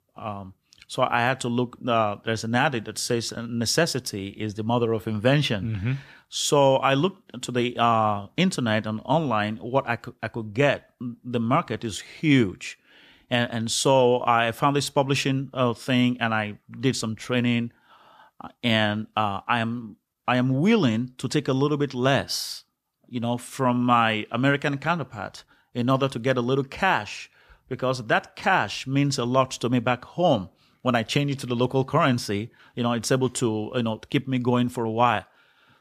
so i had to look, uh, there's an ad that says necessity is the mother of invention. Mm-hmm. so i looked to the uh, internet and online what I could, I could get. the market is huge. and, and so i found this publishing uh, thing and i did some training. and uh, I, am, I am willing to take a little bit less, you know, from my american counterpart in order to get a little cash because that cash means a lot to me back home. When I change it to the local currency, you know it's able to you know, keep me going for a while.